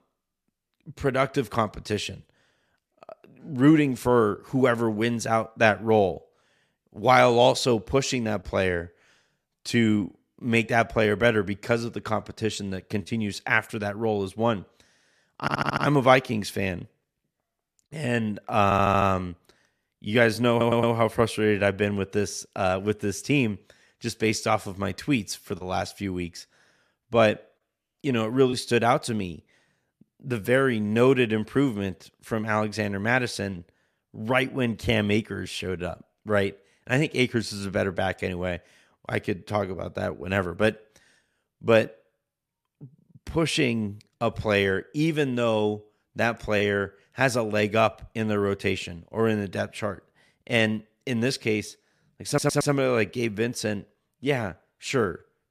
productive competition rooting for whoever wins out that role, while also pushing that player to make that player better because of the competition that continues after that role is won. I'm a Vikings fan, and um, you guys know how frustrated I've been with this uh, with this team just based off of my tweets for the last few weeks. But you know, it really stood out to me the very noted improvement from Alexander Madison, right when cam akers showed up right and i think akers is a better back anyway i could talk about that whenever but but pushing a player even though that player has a leg up in the rotation or in the depth chart and in this case like somebody like gabe vincent yeah sure